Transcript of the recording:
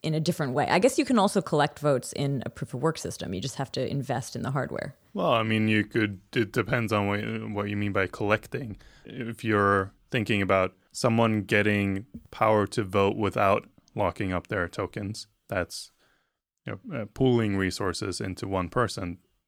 in a different way. I guess you can also collect votes in a proof of work system. You just have to invest in the hardware. Well, I mean, you could, it depends on what you mean by collecting. If you're thinking about someone getting power to vote without locking up their tokens, that's you know, pooling resources into one person.